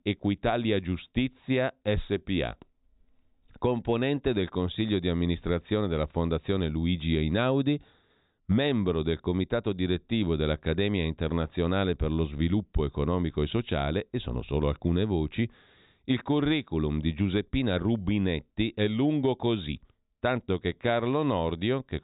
Equitalia Giustizia, SPA. Componente del Consiglio di amministrazione della Fondazione Luigi Einaudi, membro del Comitato Direttivo dell'Accademia Internazionale per lo Sviluppo Economico e Sociale, e sono solo alcune voci, il curriculum di Giuseppina Rubinetti è lungo così, tanto che Carlo Nordio, che